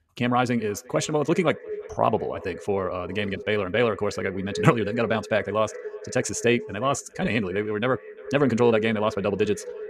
Cam Rising is questionable. It's looking like probable, I think, for uh, the game against Baylor and Baylor of course, like we mentioned earlier, they've got to bounce back. They lost to Texas State and they lost kind of handily. They were never never in control of that game. They lost by double digits.